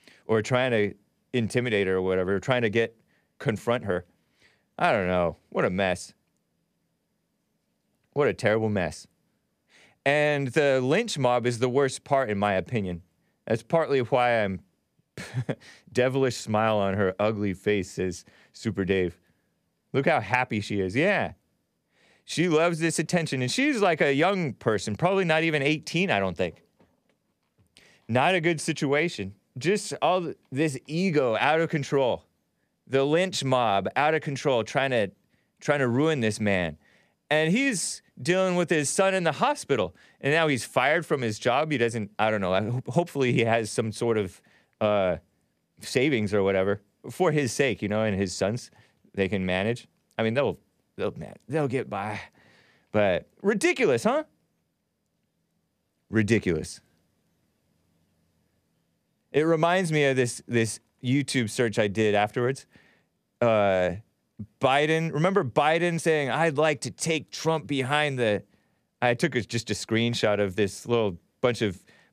or trying to intimidate her or whatever, trying to get confront her. I don't know, what a mess. What a terrible mess and the lynch mob is the worst part in my opinion that's partly why i'm devilish smile on her ugly face says super dave look how happy she is yeah she loves this attention and she's like a young person probably not even 18 i don't think not a good situation just all this ego out of control the lynch mob out of control trying to trying to ruin this man and he's dealing with his son in the hospital and now he's fired from his job he doesn't i don't know hopefully he has some sort of uh savings or whatever for his sake you know and his sons they can manage i mean they'll they'll man, they'll get by but ridiculous huh ridiculous it reminds me of this this youtube search i did afterwards uh biden remember biden saying i'd like to take trump behind the i took just a screenshot of this little bunch of